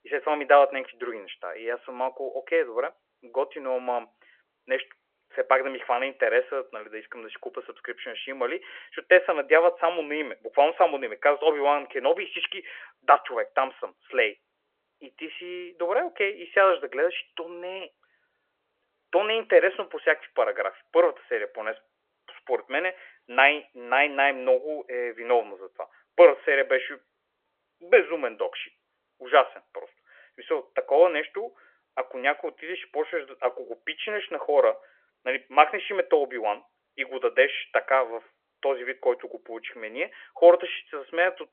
И след това ми дават някакви други неща. И аз съм малко, окей, добре, готино, но no нещо, все пак да ми хване интересът, нали, да искам да си купа subscription, ще има ли. Защото те се са надяват само на име. Буквално само на име. Казват Обилан Кеноби и всички, да, човек, там съм, слей. И ти си, добре, окей, okay. и сядаш да гледаш, то не. То не е интересно по всякакви параграфи. Първата серия, поне според мен, е, най-най-най-много е виновна за това. Първата серия беше безумен докши. Ужасен просто. Мисля, такова нещо, ако някой отидеш и почнеш, да, ако го пичинеш на хора, нали, махнеш и то и го дадеш така в този вид, който го получихме ние, хората ще се засмеят от